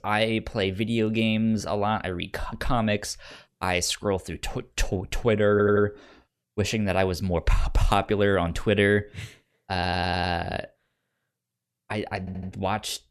I play video games a lot. I read co- comics. I scroll through tw- tw- Twitter wishing that I was more po- popular on Twitter. Uh I I watch